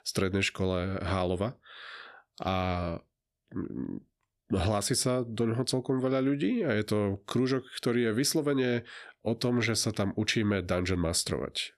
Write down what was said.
strednej škole Hálova. A hlási sa do neho celkom veľa ľudí a je to krúžok, ktorý je vyslovene o tom, že sa tam učíme Dungeon Masterovať.